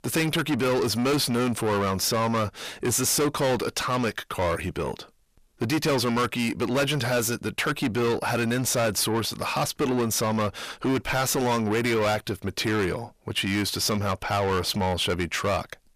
The thing Turkey Bill is most known for around Salma is the so-called atomic car he built. The details are murky, but legend has it that Turkey Bill had an inside source at the hospital in Salma who would pass along radioactive material, which he used to somehow power a small Chevy truck.